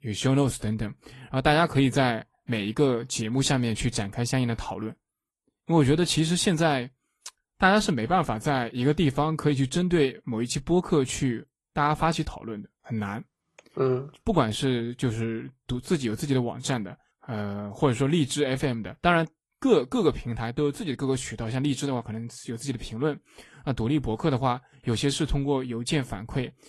有 show notes 等等，然后大家可以在每一个节目下面去展开相应的讨论。我觉得其实现在大家是没办法在一个地方可以去针对某一期播客去大家发起讨论的，很难。嗯，不管是就是读自己有自己的网站的，呃，或者说荔枝 FM 的，当然。各各个平台都有自己的各个渠道，像荔枝的话，可能有自己的评论啊；独立博客的话，有些是通过邮件反馈